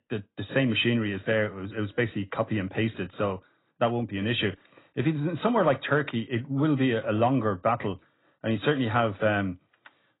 the, the same machinery is there. It was, it was basically copy and pasted, so that won't be an issue. If he's in somewhere like Turkey, it will be a, a longer battle. And he certainly have um,